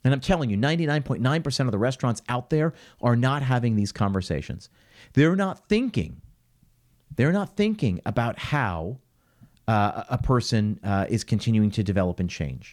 And I'm telling you 99.9% of the restaurants out there are not having these conversations. They're not thinking they're not thinking about how uh, a person uh, is continuing to develop and change.